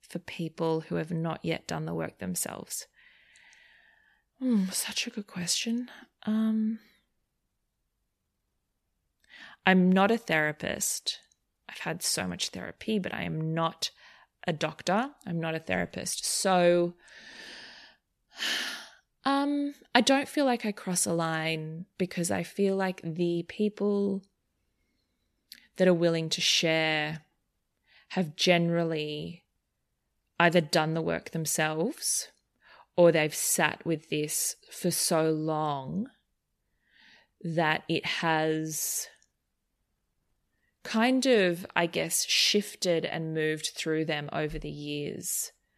for people who have not yet done the work themselves? Mm, such a good question. Um I'm not a therapist. I've had so much therapy, but I am not a doctor. I'm not a therapist. So um I don't feel like I cross a line because I feel like the people that are willing to share have generally either done the work themselves. Or they've sat with this for so long that it has kind of, I guess, shifted and moved through them over the years.